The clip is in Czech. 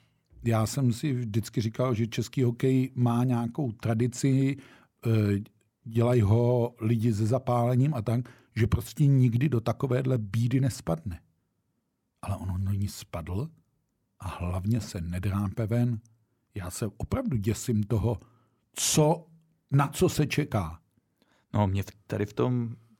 já jsem si vždycky říkal, že český hokej má nějakou tradici, dělají ho lidi se zapálením a tak, že prostě nikdy do takovéhle bídy nespadne. Ale ono na ní spadl a hlavně se nedrápe ven. Já se opravdu děsím toho, co, na co se čeká. No, mě tady v tom.